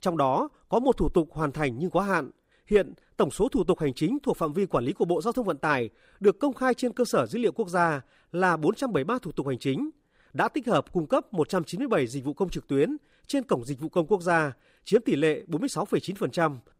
trong đó có một thủ tục hoàn thành nhưng quá hạn, hiện tổng số thủ tục hành chính thuộc phạm vi quản lý của Bộ Giao thông Vận tải được công khai trên cơ sở dữ liệu quốc gia là 473 thủ tục hành chính, đã tích hợp cung cấp 197 dịch vụ công trực tuyến trên cổng dịch vụ công quốc gia, chiếm tỷ lệ